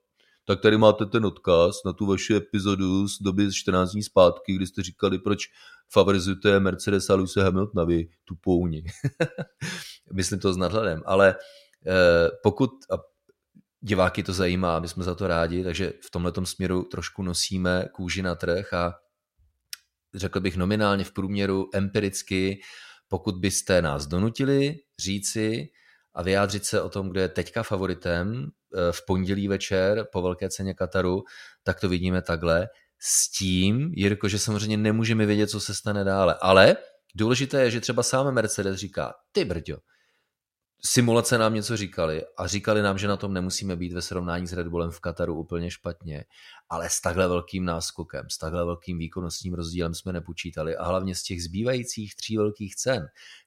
tak tady máte ten odkaz na tu vaši epizodu z doby 14 dní zpátky, kdy jste říkali, proč favorizujete Mercedes a Luce Hamilton na vy tu pouni. Myslím to s nadhledem, ale pokud a diváky to zajímá, my jsme za to rádi, takže v tomhle směru trošku nosíme kůži na trh a řekl bych nominálně v průměru empiricky, pokud byste nás donutili říci a vyjádřit se o tom, kdo je teďka favoritem, v pondělí večer po velké ceně Kataru, tak to vidíme takhle. S tím, Jirko, že samozřejmě nemůžeme vědět, co se stane dále, ale důležité je, že třeba sám Mercedes říká, ty brďo, simulace nám něco říkali a říkali nám, že na tom nemusíme být ve srovnání s Red Bullem v Kataru úplně špatně, ale s takhle velkým náskokem, s takhle velkým výkonnostním rozdílem jsme nepočítali a hlavně z těch zbývajících tří velkých cen,